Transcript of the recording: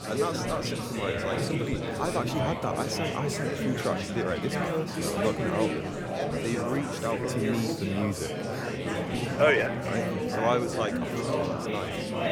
and that's that's something where it's like if somebody I've actually had that I sent I sent a few tracks. Right, this person I'm not going to out them. They reached out to me for music. Oh yeah, right. So I was like, oh, do you know what? That's nice.